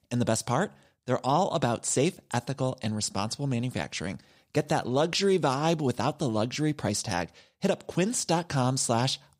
And the best part? They're all about safe, ethical, and responsible manufacturing. Get that luxury vibe without the luxury price tag. Hit up quince.com slash